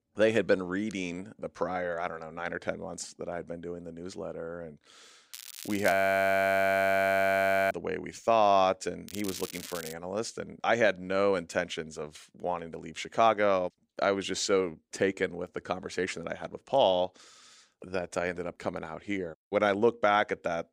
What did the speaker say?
they had been reading the prior i don't know nine or ten months that i had been doing the newsletter and we had of the way we thought and he was looking for an analyst and i had no intentions of wanting to leave chicago i was just so taken with the conversation that i had with paul that i ended up coming out here when i look back at that